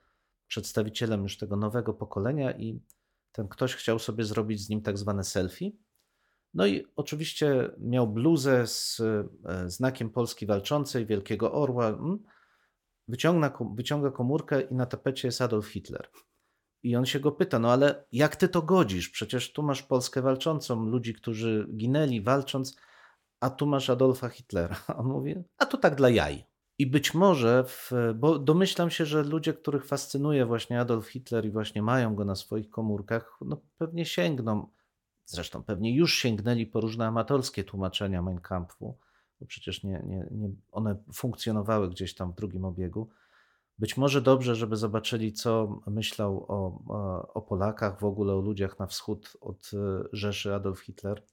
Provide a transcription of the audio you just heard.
przedstawicielem już tego nowego pokolenia. I ten ktoś chciał sobie zrobić z nim tak zwane selfie. No i oczywiście miał bluzę z znakiem Polski walczącej, wielkiego orła. Wyciąga komórkę i na tapecie jest Adolf Hitler. I on się go pyta, no ale jak ty to godzisz? Przecież tu masz Polskę walczącą, ludzi, którzy ginęli, walcząc, a tu masz Adolfa Hitlera on mówi, a to tak dla jaj. I być może, w, bo domyślam się, że ludzie, których fascynuje właśnie Adolf Hitler i właśnie mają go na swoich komórkach, no pewnie sięgną, zresztą pewnie już sięgnęli po różne amatorskie tłumaczenia mein Kampfu, bo przecież nie, nie, nie one funkcjonowały gdzieś tam w drugim obiegu. Być może dobrze, żeby zobaczyli, co myślał o, o Polakach, w ogóle o ludziach na wschód od Rzeszy Adolf Hitler,